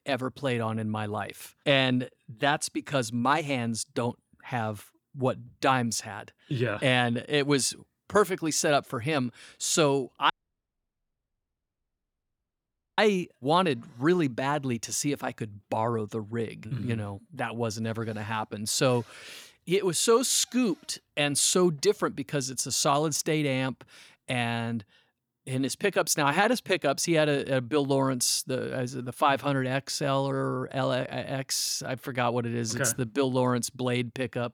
ever played on in my life. And that's because my hands don't have what Dimes had. Yeah. And it was perfectly set up for him. So I wanted really badly to see if I could borrow the rig. Mm-hmm. You know, that wasn't ever going to happen. So it was so scooped and so different because it's a solid state amp and in his pickups now i had his pickups he had a, a bill lawrence the, the 500xl or LX, i forgot what it is okay. it's the bill lawrence blade